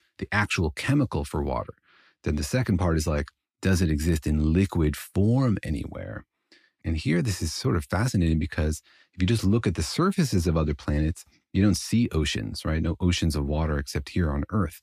the actual chemical for water. Then the second part is like, does it exist in liquid form anywhere? And here, this is sort of fascinating because if you just look at the surfaces of other planets, you don't see oceans, right? No oceans of water except here on Earth.